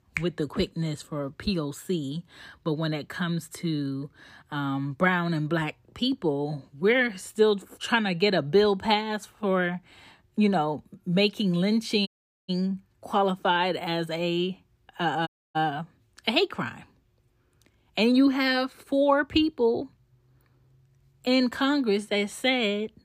With the quickness for POC, but when it comes to um, brown and black people, we're still trying to get a bill passed for you know making lynching qualified as a uh, a hate crime, and you have four people in Congress that said,